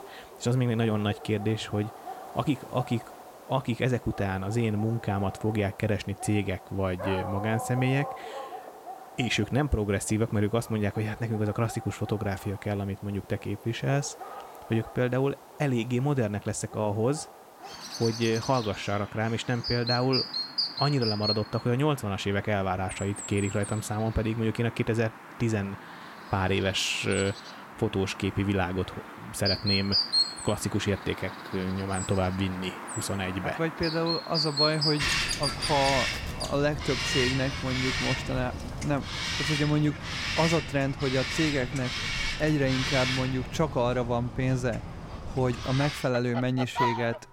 És az még egy nagyon nagy kérdés, hogy, akik, akik, akik, ezek után az én munkámat fogják keresni cégek vagy magánszemélyek, és ők nem progresszívak, mert ők azt mondják, hogy hát nekünk az a klasszikus fotográfia kell, amit mondjuk te képviselsz, hogy ők például eléggé modernek leszek ahhoz, hogy hallgassanak rám, és nem például annyira lemaradottak, hogy a 80-as évek elvárásait kérik rajtam számon, pedig mondjuk én a 2010 pár éves fotós képi világot szeretném klasszikus értékek nyomán tovább vinni 21-be. Hát vagy például az a baj, hogy a, ha a legtöbb cégnek mondjuk mostaná, nem, tehát hogyha mondjuk az a trend, hogy a cégeknek egyre inkább mondjuk csak arra van pénze, hogy a megfelelő mennyiséget